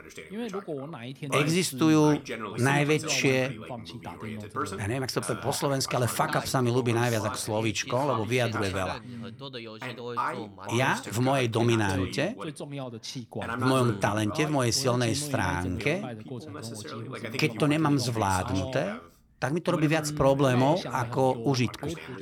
existujú najväčšie, ja neviem, ak to po slovensky, ale fuck up sa mi ľúbi najviac ako slovičko, lebo vyjadruje veľa. Ja v mojej dominante, v mojom talente, v mojej silnej stránke, keď to nemám zvládnuté, tak mi to robí viac problémov ako užitku.